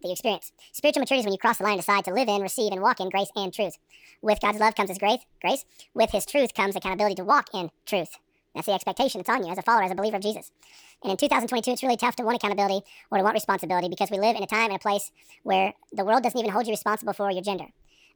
that you experience. Spiritual maturity is when you cross the line and decide to live in, receive, and walk in grace and truth. With God's love comes His grace. Grace. With His truth comes accountability to walk in truth. That's the expectation that's on you as a follower, as a believer of Jesus. And in 2022, it's really tough to want accountability or to want responsibility because we live in a time and a place where. The world doesn't even hold you responsible for your gender.